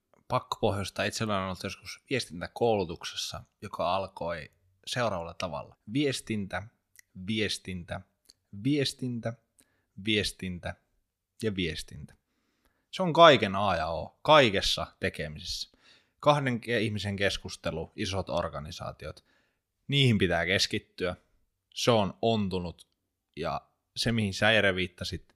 pakkopohjasta itse olen ollut joskus viestintäkoulutuksessa, joka alkoi seuraavalla tavalla. Viestintä, viestintä, viestintä, viestintä ja viestintä. Se on kaiken A ja o, kaikessa tekemisessä. Kahden ihmisen keskustelu, isot organisaatiot, niihin pitää keskittyä. Se on ontunut ja se, mihin sä Jere